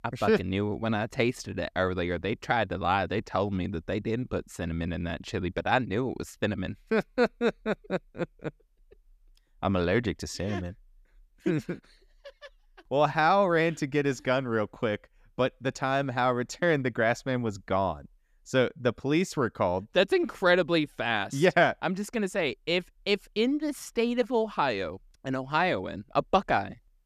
I For fucking sure. knew it when I tasted it earlier. They tried to lie. They told me that they didn't put cinnamon in that chili, but I knew it was cinnamon. I'm allergic to cinnamon. well, Hal ran to get his gun real quick, but the time Hal returned, the grass man was gone. So the police were called. That's incredibly fast. Yeah. I'm just gonna say if if in the state of Ohio an Ohioan, a buckeye,